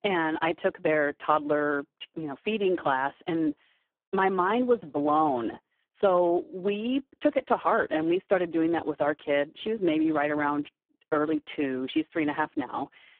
and i took their toddler you know feeding class and my mind was blown so we took it to heart and we started doing that with our kid she was maybe right around early two she's three and a half now